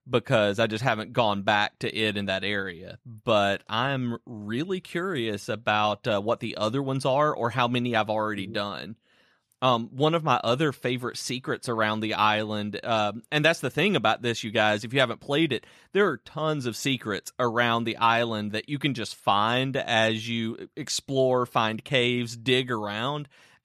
because I just haven't gone back to it in that area. But I'm really curious about uh, what the other ones are or how many I've already done. Um, one of my other favorite secrets around the island, uh, and that's the thing about this, you guys, if you haven't played it, there are tons of secrets around the island that you can just find as you explore, find caves, dig around.